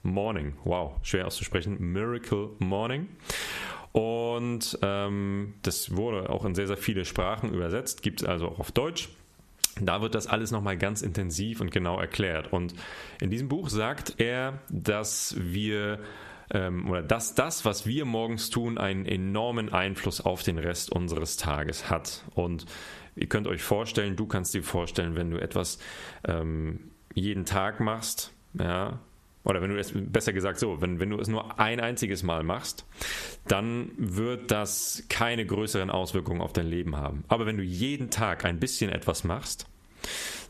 Morning. Wow, schwer auszusprechen, Miracle Morning. Und ähm, das wurde auch in sehr sehr viele Sprachen übersetzt. Gibt es also auch auf Deutsch. Da wird das alles noch mal ganz intensiv und genau erklärt. Und in diesem Buch sagt er, dass wir oder dass das, was wir morgens tun, einen enormen Einfluss auf den Rest unseres Tages hat. Und ihr könnt euch vorstellen, du kannst dir vorstellen, wenn du etwas ähm, jeden Tag machst, ja, oder wenn du es besser gesagt so, wenn, wenn du es nur ein einziges Mal machst, dann wird das keine größeren Auswirkungen auf dein Leben haben. Aber wenn du jeden Tag ein bisschen etwas machst,